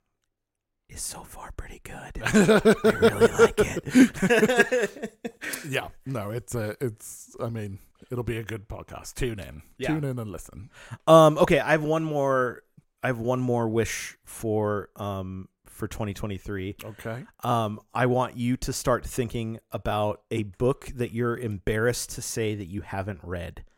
is so far pretty good. I really like it. yeah. No, it's a. It's. I mean, it'll be a good podcast. Tune in. Yeah. Tune in and listen. Um. Okay. I have one more. I have one more wish for. Um. For twenty twenty three. Okay. Um. I want you to start thinking about a book that you're embarrassed to say that you haven't read.